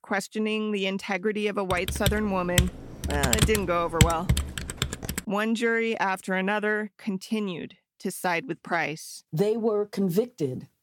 questioning the integrity of a white Southern woman, well, it didn't go over well. One jury after another continued to side with Price. They were convicted